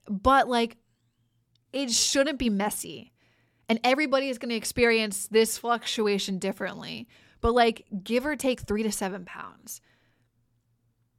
but like it shouldn't be messy. And everybody is gonna experience this fluctuation differently, but like give or take three to seven pounds.